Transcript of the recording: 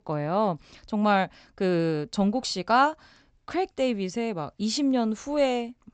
거예요. 정말 그 정국 씨가 크랙 데이비의막 20년 후에